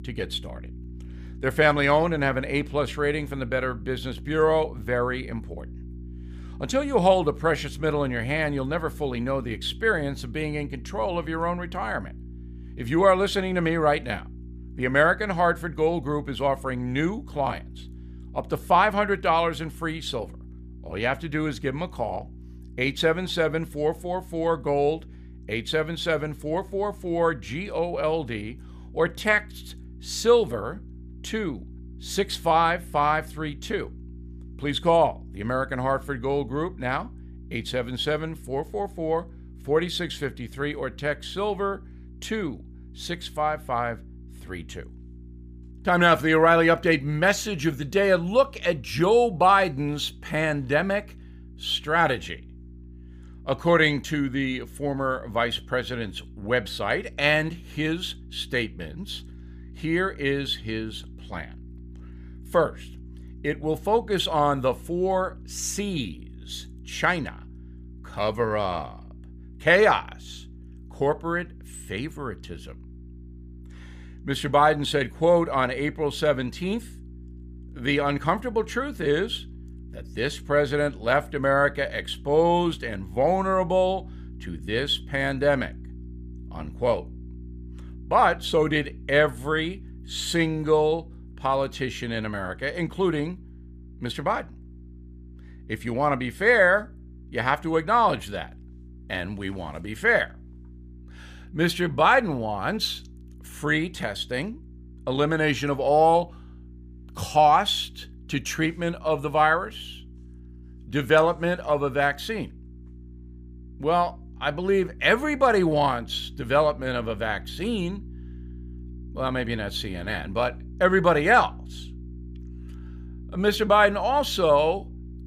to get started. They're family owned and have an A plus rating from the Better Business Bureau. Very important. Until you hold a precious metal in your hand, you'll never fully know the experience of being in control of your own retirement. If you are listening to me right now, the American Hartford Gold Group is offering new clients up to $500 in free silver. All you have to do is give them a call, 877 444 GOLD, or text silver 265532. Please call the American Hartford Gold Group now, 877 444 4653, or text silver 2655 Time now for the O'Reilly Update message of the day a look at Joe Biden's pandemic strategy. According to the former vice president's website and his statements, here is his plan. First, it will focus on the four C's China, cover up, chaos, corporate favoritism. Mr. Biden said, quote, on April 17th, the uncomfortable truth is that this president left America exposed and vulnerable to this pandemic, unquote. But so did every single Politician in America, including Mr. Biden. If you want to be fair, you have to acknowledge that. And we want to be fair. Mr. Biden wants free testing, elimination of all cost to treatment of the virus, development of a vaccine. Well, I believe everybody wants development of a vaccine. Well, maybe not CNN, but. Everybody else. Mr. Biden also